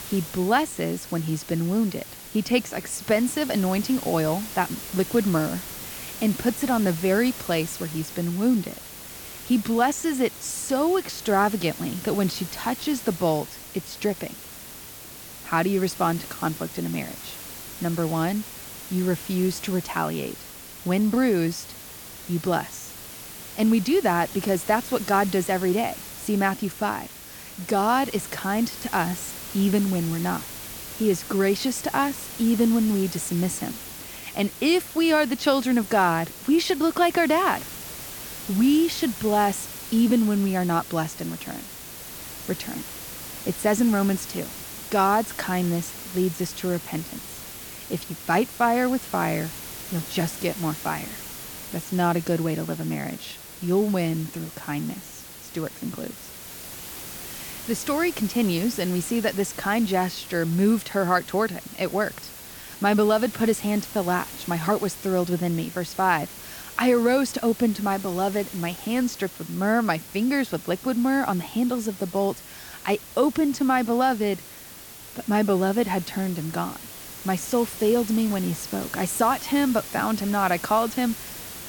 he blesses when he's been wounded. He takes expensive anointing oil, that liquid myrrh, and puts it on the very place where he's been wounded. He blesses it so extravagantly that when she touches the bolt, it's dripping. How do you respond to conflict in a marriage? Number one, you refuse to retaliate. When bruised, you bless. And we do that because that's what God does every day. See Matthew 5. God is kind to us. Even when we're not. He is gracious to us, even when we dismiss him. And if we are the children of God, we should look like our dad. We should bless, even when we are not blessed in return. Return. It says in Romans 2 God's kindness leads us to repentance. If you fight fire with fire, you'll just get more fire. That's not a good way to live a marriage. You'll win through kindness. Stewart concludes. The story continues, and we see that this kind gesture moved her heart toward him. It worked. My beloved put his hand to the latch. My heart was thrilled within me. Verse five I arose to open to my beloved, and my hands stripped with myrrh, my fingers with liquid myrrh on the handles of the bolt. I opened to my beloved, but my beloved had turned and gone. My soul failed me when he spoke. I sought him, but found him not. I called him,